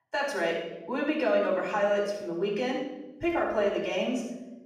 That's right. We will be going over highlights from the weekend, pick our play of the games,